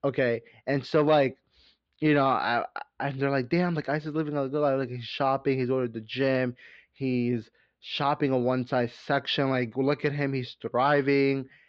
Okay. And so, like, you know, I, I and they're like, damn, like, I is living a good life. Like, he's shopping. He's ordered the gym. He's shopping a one size section. Like, look at him. He's thriving.